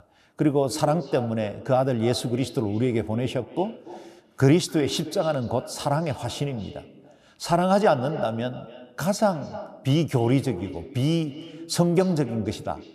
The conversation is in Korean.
그리고 사랑 때문에 그 아들 예수 그리스도를 우리에게 보내셨고 그리스도의 십자가는 곧 사랑의 화신입니다. 사랑하지 않는다면 가상 비교리적이고 비성경적인 것이다